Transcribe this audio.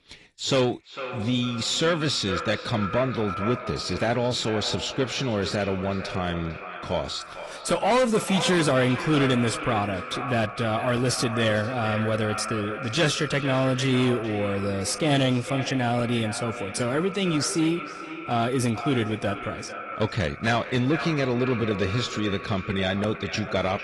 So the services that come bundled with this is that also a subscription or is that a one time cost? So all of the features are included in this product that uh, are listed there. Um, whether it's the the gesture technology or the scanning functionality and so forth, so everything you see uh, is included with that price. Okay. Now, in looking at a little bit of the history of the company, I note that you've got